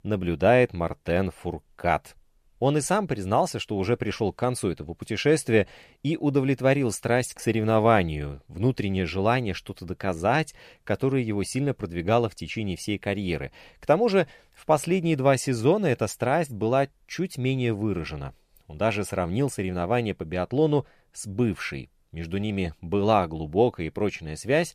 наблюдает Мартен Фуркат. Он и сам признался, что уже пришел к концу этого путешествия и удовлетворил страсть к соревнованию, внутреннее желание что-то доказать, которое его сильно продвигало в течение всей карьеры. К тому же в последние два сезона эта страсть была чуть менее выражена. Он даже сравнил соревнования по биатлону с бывшей. Между ними была глубокая и прочная